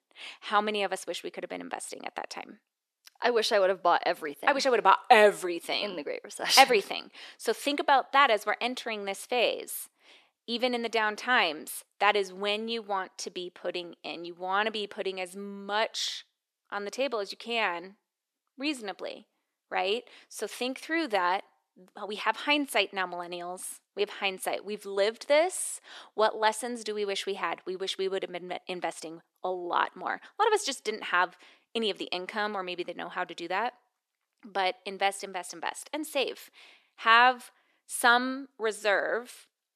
how many of us wish we could have been investing at that time i wish i would have bought everything i wish i would have bought everything mm. in the great recession everything so think about that as we're entering this phase even in the down times that is when you want to be putting in you want to be putting as much on the table as you can reasonably right so think through that we have hindsight now millennials we have hindsight we've lived this what lessons do we wish we had we wish we would have been investing a lot more a lot of us just didn't have any of the income or maybe they know how to do that but invest invest invest and save have some reserve